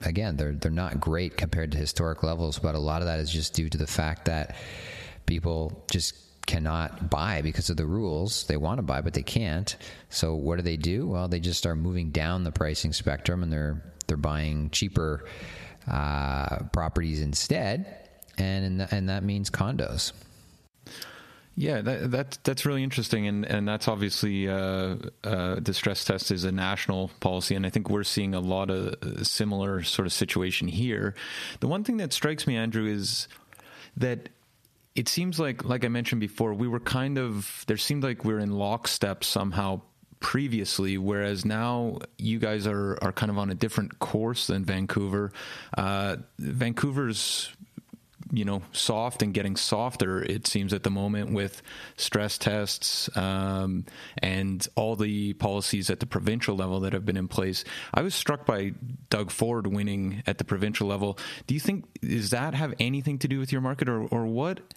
again, they're, they're not great compared to historic levels, but a lot of that is just due to the fact that people just cannot buy because of the rules. They want to buy, but they can't. So, what do they do? Well, they just start moving down the pricing spectrum and they're, they're buying cheaper uh, properties instead. And, in the, and that means condos yeah that, that that's really interesting and, and that's obviously uh, uh, the stress test is a national policy and i think we're seeing a lot of similar sort of situation here the one thing that strikes me andrew is that it seems like like i mentioned before we were kind of there seemed like we we're in lockstep somehow previously whereas now you guys are, are kind of on a different course than vancouver uh, vancouver's you know, soft and getting softer. It seems at the moment with stress tests um, and all the policies at the provincial level that have been in place. I was struck by Doug Ford winning at the provincial level. Do you think does that have anything to do with your market, or, or what?